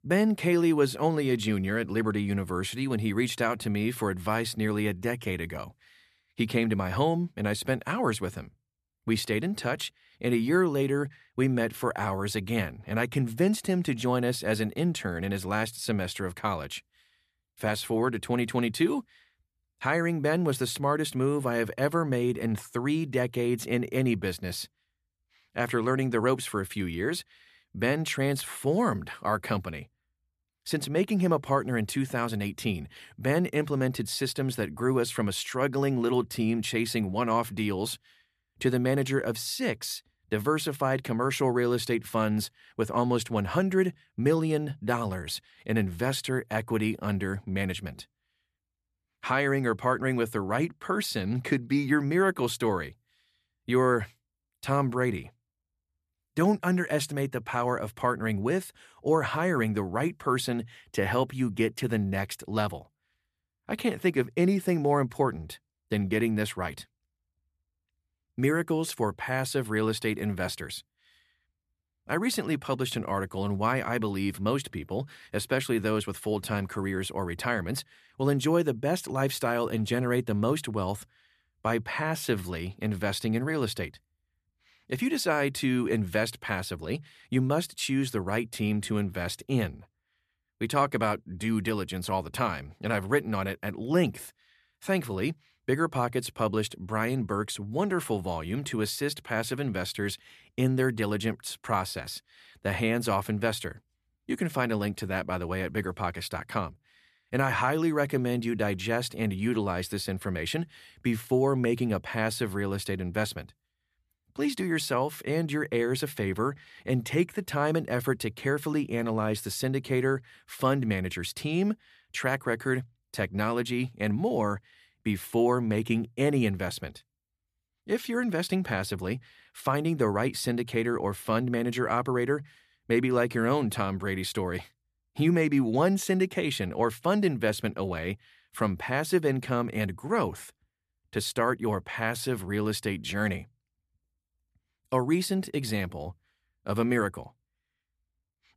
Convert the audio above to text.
Ben Cayley was only a junior at Liberty University when he reached out to me for advice nearly a decade ago. He came to my home and I spent hours with him. We stayed in touch, and a year later, we met for hours again, and I convinced him to join us as an intern in his last semester of college. Fast forward to 2022. Hiring Ben was the smartest move I have ever made in three decades in any business. After learning the ropes for a few years, Ben transformed our company. Since making him a partner in 2018, Ben implemented systems that grew us from a struggling little team chasing one-off deals to the manager of six diversified commercial real estate funds with almost $100 million in investor equity under management hiring or partnering with the right person could be your miracle story your tom brady don't underestimate the power of partnering with or hiring the right person to help you get to the next level i can't think of anything more important than getting this right miracles for passive real estate investors I recently published an article on why I believe most people, especially those with full time careers or retirements, will enjoy the best lifestyle and generate the most wealth by passively investing in real estate. If you decide to invest passively, you must choose the right team to invest in. We talk about due diligence all the time, and I've written on it at length. Thankfully, Bigger Pockets published Brian Burke's wonderful volume to assist passive investors in their diligence process, The Hands Off Investor. You can find a link to that, by the way, at biggerpockets.com. And I highly recommend you digest and utilize this information before making a passive real estate investment. Please do yourself and your heirs a favor and take the time and effort to carefully analyze the syndicator, fund manager's team, track record, technology, and more. Before making any investment. If you're investing passively, finding the right syndicator or fund manager operator may be like your own Tom Brady story. You may be one syndication or fund investment away from passive income and growth to start your passive real estate journey. A recent example of a miracle